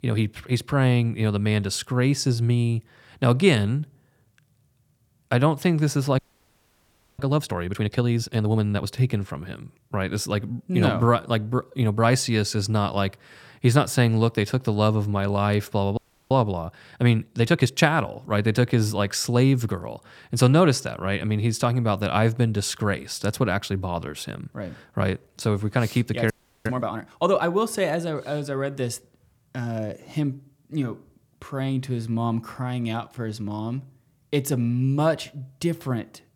you know, he he's praying, you know, the man disgraces me. Now again, I don't think this is like a love story between Achilles and the woman that was taken from him, right? It's like, you no. know, Bri- like you know, Briseis is not like He's not saying, "Look, they took the love of my life." Blah blah blah blah. I mean, they took his chattel, right? They took his like slave girl. And so, notice that, right? I mean, he's talking about that. I've been disgraced. That's what actually bothers him, right? Right. So, if we kind of keep the yeah, character, it's more about honor. Although I will say, as I as I read this, uh, him, you know, praying to his mom, crying out for his mom, it's a much different